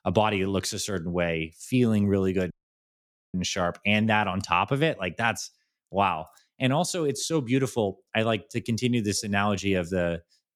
a body that looks a certain way, feeling really good and sharp, and that on top of it, like that's wow. And also, it's so beautiful. I like to continue this analogy of the